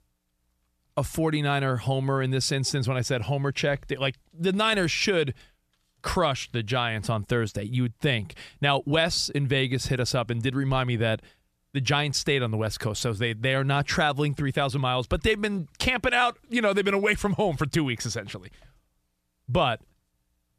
a 49er homer in this instance. When I said homer check, like the Niners should. Crushed the Giants on Thursday, you'd think. Now, Wes in Vegas hit us up and did remind me that the Giants stayed on the West Coast, so they they are not traveling 3,000 miles, but they've been camping out. You know, they've been away from home for two weeks, essentially. But